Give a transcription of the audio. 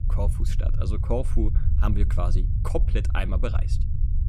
Korfu statt. Also Korfu haben wir quasi komplett einmal bereist.